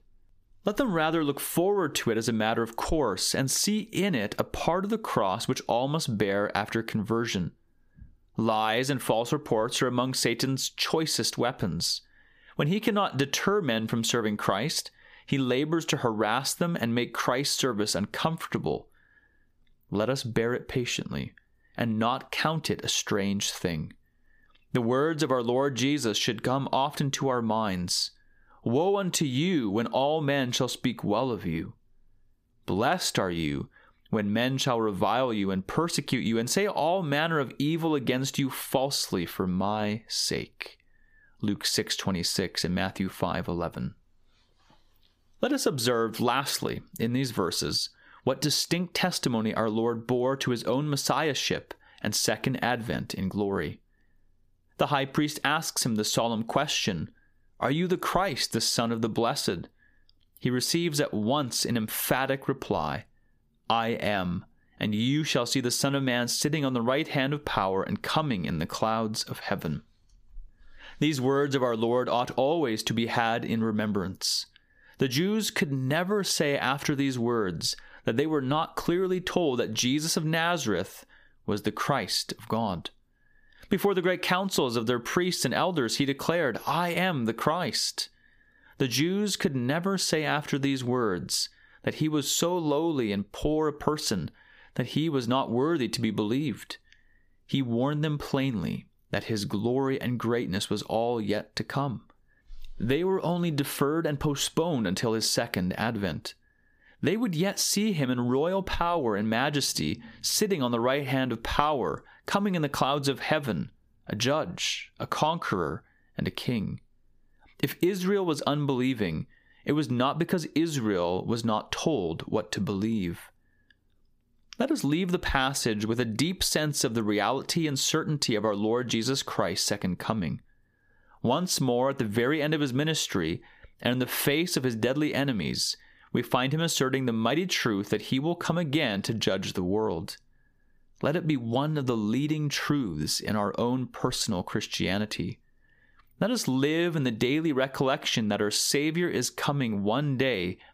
Let them rather look forward to it as a matter of course, and see in it a part of the cross which all must bear after conversion. Lies and false reports are among Satan's choicest weapons. When he cannot deter men from serving Christ, he labors to harass them and make Christ's service uncomfortable. Let us bear it patiently, and not count it a strange thing. The words of our Lord Jesus should come often to our minds woe unto you when all men shall speak well of you blessed are you when men shall revile you and persecute you and say all manner of evil against you falsely for my sake luke 6:26 and matthew 5:11 let us observe lastly in these verses what distinct testimony our lord bore to his own messiahship and second advent in glory the high priest asks him the solemn question Are you the Christ, the Son of the Blessed? He receives at once an emphatic reply I am, and you shall see the Son of Man sitting on the right hand of power and coming in the clouds of heaven. These words of our Lord ought always to be had in remembrance. The Jews could never say after these words that they were not clearly told that Jesus of Nazareth was the Christ of God. Before the great councils of their priests and elders, he declared, I am the Christ. The Jews could never say after these words that he was so lowly and poor a person that he was not worthy to be believed. He warned them plainly that his glory and greatness was all yet to come. They were only deferred and postponed until his second advent. They would yet see him in royal power and majesty, sitting on the right hand of power. Coming in the clouds of heaven, a judge, a conqueror, and a king. If Israel was unbelieving, it was not because Israel was not told what to believe. Let us leave the passage with a deep sense of the reality and certainty of our Lord Jesus Christ's second coming. Once more, at the very end of his ministry, and in the face of his deadly enemies, we find him asserting the mighty truth that he will come again to judge the world. Let it be one of the leading truths in our own personal Christianity. Let us live in the daily recollection that our Savior is coming one day